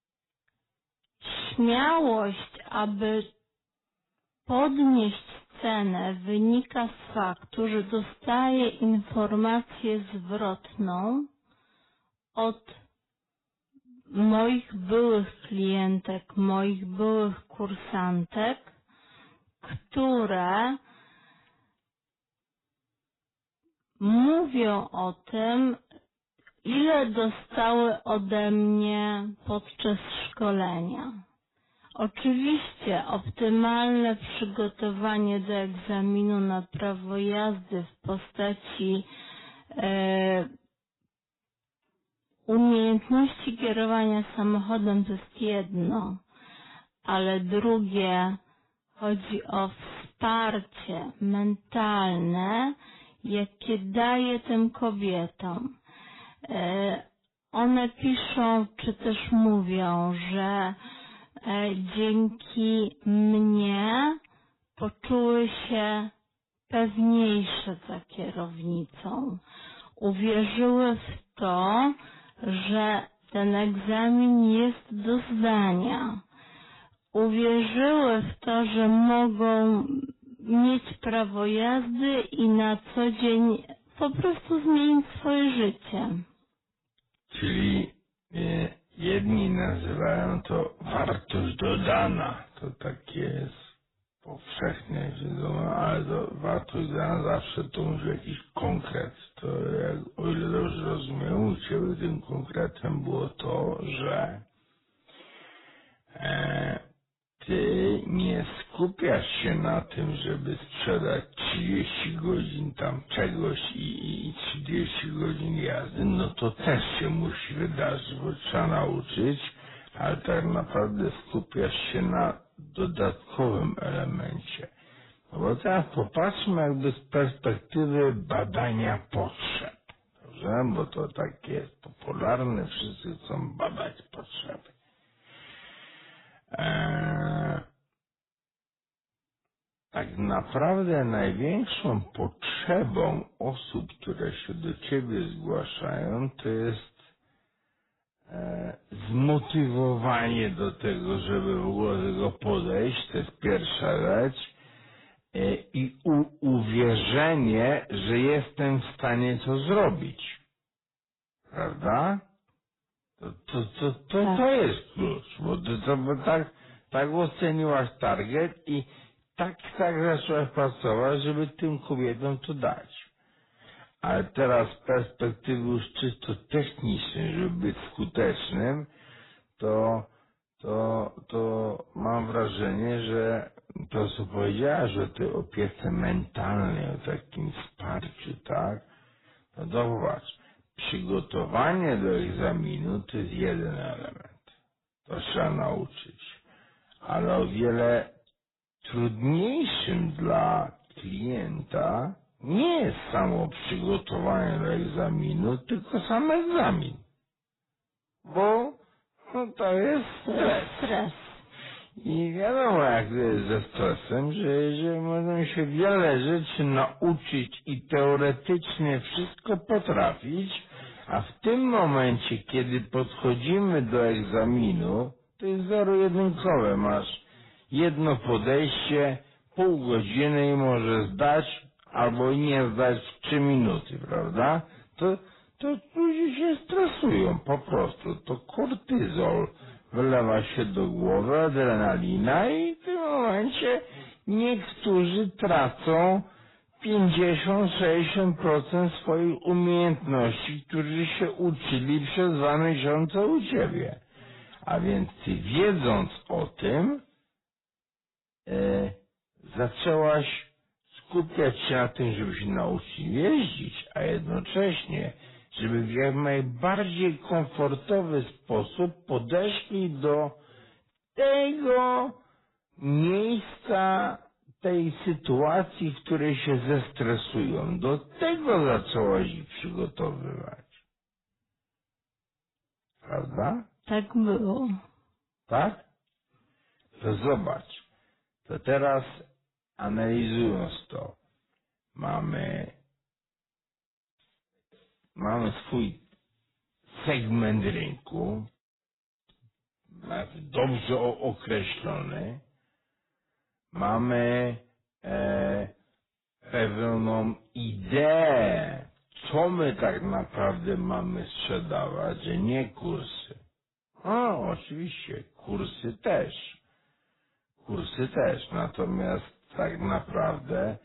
śmiałość, aby podnieść cenę, wynika z faktu, że dostaję informację zwrotną od moich byłych klientek, moich byłych kursantek, które mówią o tym, ile dostały ode mnie podczas szkolenia. Oczywiście optymalne przygotowanie do egzaminu na prawo jazdy w postaci y, umiejętności kierowania samochodem to jest jedno, ale drugie chodzi o wsparcie mentalne, jakie daję tym kobietom. Y, one piszą, czy też mówią, że y, dzięki mnie poczuły się... Pewniejsze za kierownicą. Uwierzyły w to, że ten egzamin jest do zdania. Uwierzyły w to, że mogą mieć prawo jazdy i na co dzień po prostu zmienić swoje życie. Czyli jedni nazywają to wartość dodana. To takie jest powszechne, ale to wartość dodana zawsze to już jakiś konkret. To, o ile dobrze rozumiem, u ciebie tym konkretem było to, że. Ty nie skupiasz się na tym, żeby sprzedać 30 godzin tam czegoś i 30 godzin jazdy. No to też się musi wydarzyć, bo trzeba nauczyć, ale tak naprawdę skupiasz się na dodatkowym elemencie. No bo teraz popatrzmy jakby z perspektywy badania potrzeb, Dobrze? bo to takie jest popularne, wszyscy chcą badać potrzeby. Tak naprawdę największą potrzebą osób, które się do ciebie zgłaszają, to jest zmotywowanie do tego, żeby w ogóle do tego podejść. To jest pierwsza rzecz. I uwierzenie, że jestem w stanie to zrobić. Prawda? To to, to, to, to tak. jest klucz, bo ty, to, tak, tak oceniłaś target i tak, tak zaczęłaś pracować, żeby tym kobietom to dać. Ale teraz z perspektywy już czysto technicznej, żeby być skutecznym, to, to, to mam wrażenie, że to co powiedziałeś, że o tej opiece mentalnej, o takim wsparciu, tak, no to popatrz, przygotowanie do egzaminu to jest jeden element, to trzeba nauczyć. Ale o wiele trudniejszym dla klienta nie jest samo przygotowanie do egzaminu, tylko sam egzamin. Bo... No to jest, to jest stres. I wiadomo, jak to jest ze stresem, że możemy się wiele rzeczy nauczyć i teoretycznie wszystko potrafić, a w tym momencie, kiedy podchodzimy do egzaminu, to jest zero-jedynkowe. Masz jedno podejście, pół godziny i może zdać, albo nie zdać w trzy minuty, prawda? To, to ludzie się stresują po prostu. To kortyzol wylewa się do głowy, adrenalina, i w tym momencie niektórzy tracą 50-60% swoich umiejętności, którzy się uczyli przez dwa miesiące u ciebie. A więc ty wiedząc o tym, yy, zaczęłaś. Skupiać się na tym, żeby się nauczyć jeździć, a jednocześnie, żeby w jak najbardziej komfortowy sposób podeszli do tego miejsca, tej sytuacji, w której się zestresują. Do tego zaczęłaś ich przygotowywać. Prawda? Tak było. Tak? To zobacz. To teraz analizując to, mamy, mamy swój segment rynku, dobrze określony. Mamy e, pewną ideę, co my tak naprawdę mamy sprzedawać, że nie kursy. No, oczywiście, kursy też. Kursy też. Natomiast tak naprawdę